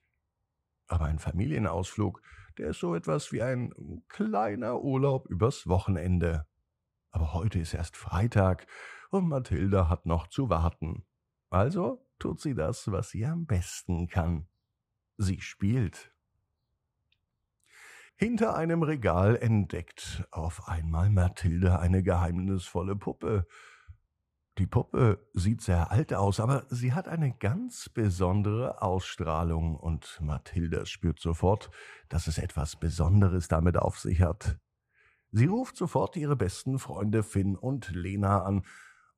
Aber ein Familienausflug, der ist so etwas wie ein kleiner Urlaub übers Wochenende. Aber heute ist erst Freitag, und Mathilda hat noch zu warten. Also? tut sie das, was sie am besten kann. Sie spielt. Hinter einem Regal entdeckt auf einmal Mathilde eine geheimnisvolle Puppe. Die Puppe sieht sehr alt aus, aber sie hat eine ganz besondere Ausstrahlung, und Mathilde spürt sofort, dass es etwas Besonderes damit auf sich hat. Sie ruft sofort ihre besten Freunde Finn und Lena an